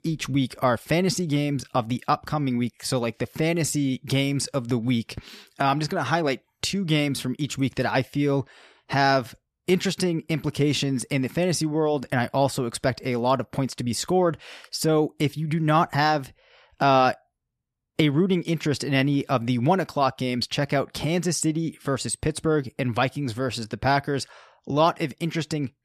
each week are fantasy games of the upcoming week. So like the fantasy games of the week, uh, I'm just gonna highlight two games from each week that I feel have interesting implications in the fantasy world and I also expect a lot of points to be scored. So if you do not have uh a rooting interest in any of the one o'clock games, check out Kansas City versus Pittsburgh and Vikings versus the Packers. A lot of interesting